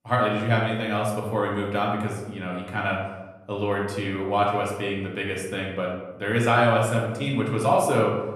Hartley, did you have anything else before we moved on? Because you know he kind of allured to Watch OS being the biggest thing. But there is iOS 17, which was also